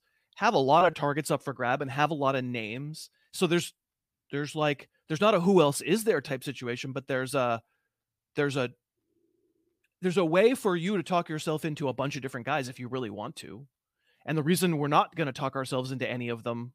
have a lot of targets up for grab and have a lot of names. So there's there's like. There's not a who else is there type situation, but there's a, there's a, there's a way for you to talk yourself into a bunch of different guys if you really want to, and the reason we're not going to talk ourselves into any of them,